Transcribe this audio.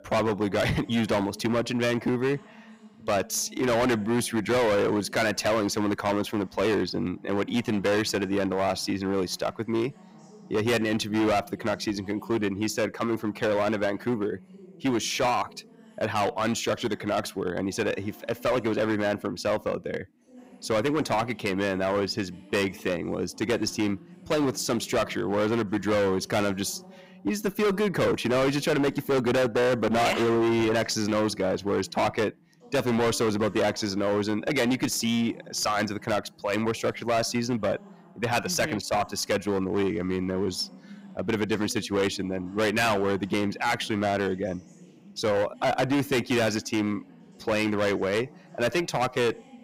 probably got used almost too much in Vancouver. But you know, under Bruce Rudrow, it was kind of telling some of the comments from the players, and, and what Ethan Bear said at the end of last season really stuck with me. Yeah, he had an interview after the Canuck season concluded, and he said coming from Carolina, Vancouver, he was shocked. At how unstructured the Canucks were, and he said it, he f- it felt like it was every man for himself out there. So I think when Togut came in, that was his big thing was to get this team playing with some structure. Whereas under Boudreaux, it's kind of just he's the feel good coach, you know, he's just trying to make you feel good out there, but not yeah. really an X's and O's guys. Whereas Togut definitely more so is about the X's and O's. And again, you could see signs of the Canucks playing more structured last season, but they had the mm-hmm. second softest schedule in the league. I mean, there was a bit of a different situation than right now, where the games actually matter again. So I, I do think he has his team playing the right way. And I think